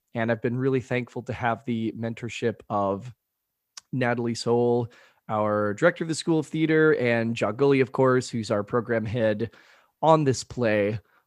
And I've been really thankful to have the mentorship of Natalie Soul, our director of the School of Theatre, and John Gully, of course, who's our program head on this play,